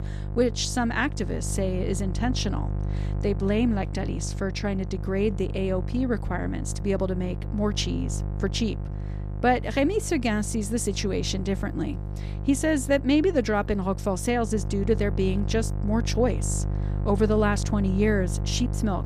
which some activists say is intentional. They blame Lectalis for trying to degrade the AOP requirements to be able to make more cheese for cheap. But Rémy Seguin sees the situation differently. He says that maybe the drop in Roquefort sales is due to there being just more choice. Over the last 20 years, sheep's